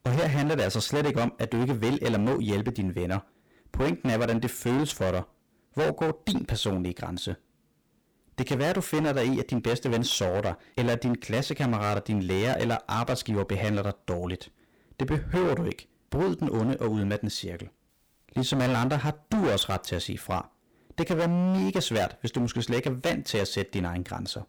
Og her handler det altså slet ikke om, at du ikke vil eller må hjælpe dine venner. Pointen er, hvordan det føles for dig. Hvor går din personlige grænse? Det kan være, at du finder dig i, at din bedste ven sår eller at dine klassekammerater, din lærer eller arbejdsgiver behandler dig dårligt. Det behøver du ikke. Bryd den onde og udmattende cirkel. Ligesom alle andre har du også ret til at sige fra. Det kan være mega svært, hvis du måske slet ikke er vant til at sætte dine egne grænser.